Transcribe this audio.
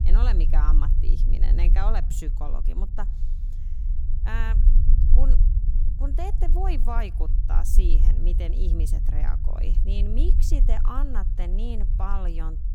en ole mikä ammatti-ihminen, enkä ole psykologi, mutta ää, kun kun te ette voi vaikuttaa siihen, miten ihmiset reagoi, niin miksi te annatte niin paljon